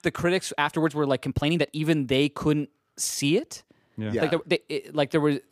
the critics afterwards were like complaining that even they couldn't see it. Yeah. yeah. Like, there was,